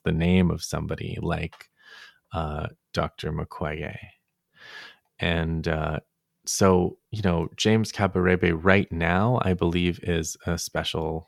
the name of somebody like uh, Dr. McCoye. And uh, so, you know, James Cabarebe right now, I believe, is a special